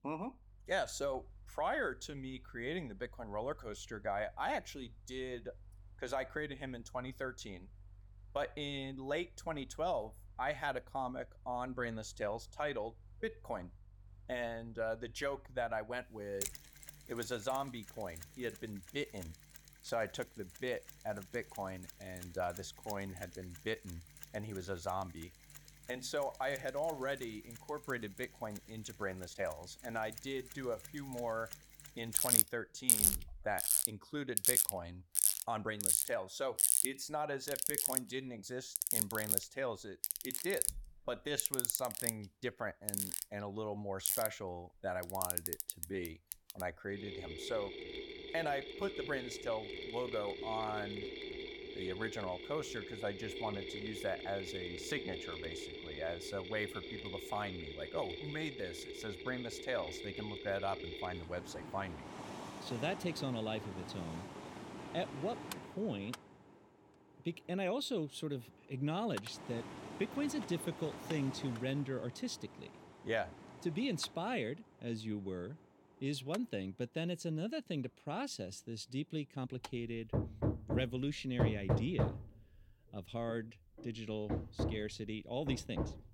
Mm-hmm. Yeah. So prior to me creating the Bitcoin roller coaster guy, I actually did. Because I created him in 2013, but in late 2012, I had a comic on Brainless Tales titled Bitcoin, and uh, the joke that I went with, it was a zombie coin. He had been bitten, so I took the bit out of Bitcoin, and uh, this coin had been bitten, and he was a zombie. And so I had already incorporated Bitcoin into Brainless Tales, and I did do a few more in 2013 that included Bitcoin on Brainless Tales. So it's not as if Bitcoin didn't exist in Brainless Tales. It it did. But this was something different and, and a little more special that I wanted it to be when I created him. So and I put the Brainless Tail logo on the original coaster because I just wanted to use that as a signature basically, as a way for people to find me. Like, oh, who made this? It says Brainless Tails. They can look that up and find the website Find Me. So that takes on a life of its own. At what point, and I also sort of acknowledged that Bitcoin's a difficult thing to render artistically. Yeah, to be inspired as you were is one thing, but then it's another thing to process this deeply complicated, revolutionary idea, of hard digital scarcity, all these things